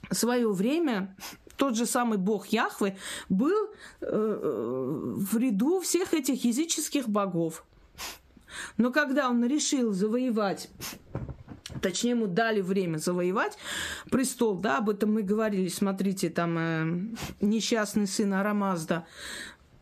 в свое время, тот же самый Бог Яхвы, был в ряду всех этих языческих богов. Но когда он решил завоевать. Точнее, ему дали время завоевать престол, да, об этом мы говорили, смотрите, там несчастный сын Арамазда.